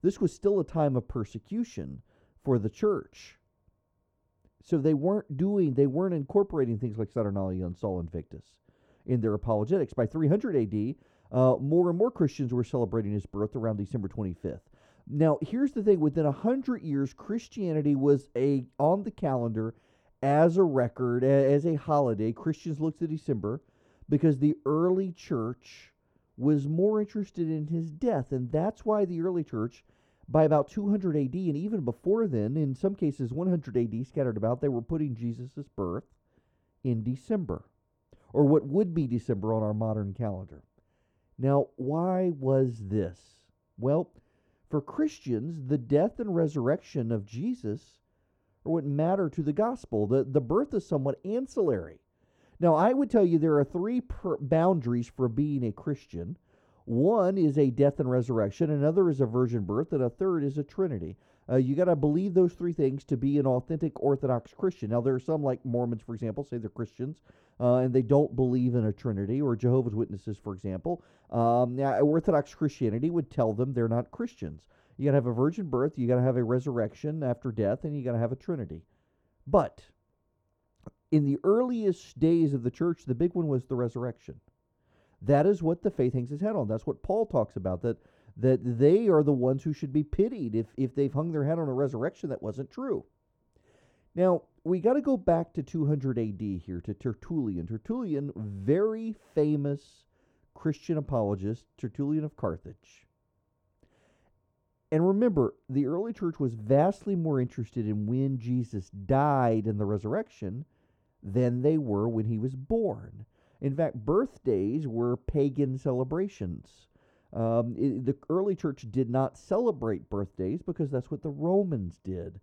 this was still a time of persecution for the church, so they weren't doing they weren't incorporating things like Saturnalia and Sol Invictus in their apologetics. By 300 AD, uh, more and more Christians were celebrating his birth around December 25th. Now, here's the thing: within a hundred years, Christianity was a on the calendar. As a record, as a holiday, Christians looked to December because the early church was more interested in his death. And that's why the early church, by about 200 AD and even before then, in some cases 100 AD scattered about, they were putting Jesus' birth in December or what would be December on our modern calendar. Now, why was this? Well, for Christians, the death and resurrection of Jesus or what matter to the gospel the, the birth is somewhat ancillary now i would tell you there are three boundaries for being a christian one is a death and resurrection, another is a virgin birth, and a third is a Trinity. Uh, you got to believe those three things to be an authentic Orthodox Christian. Now, there are some like Mormons, for example, say they're Christians, uh, and they don't believe in a Trinity. Or Jehovah's Witnesses, for example, now um, yeah, Orthodox Christianity would tell them they're not Christians. You got to have a virgin birth, you got to have a resurrection after death, and you got to have a Trinity. But in the earliest days of the church, the big one was the resurrection that is what the faith hangs its head on that's what paul talks about that, that they are the ones who should be pitied if, if they've hung their head on a resurrection that wasn't true. now we gotta go back to 200 ad here to tertullian tertullian very famous christian apologist tertullian of carthage and remember the early church was vastly more interested in when jesus died and the resurrection than they were when he was born in fact birthdays were pagan celebrations um, the early church did not celebrate birthdays because that's what the romans did